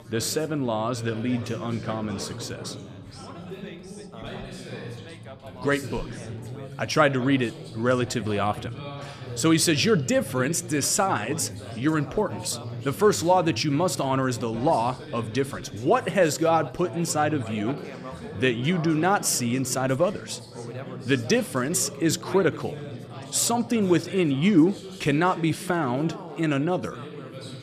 The Seven Laws That Lead to Uncommon Success. Great book. I tried to read it relatively often. So he says, Your difference decides your importance. The first law that you must honor is the law of difference. What has God put inside of you that you do not see inside of others? The difference is critical. Something within you cannot be found in another.